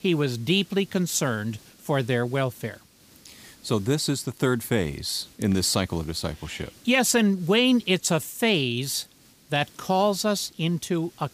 He was deeply concerned for their welfare. So, this is the third phase in this cycle of discipleship. Yes, and Wayne, it's a phase that calls us into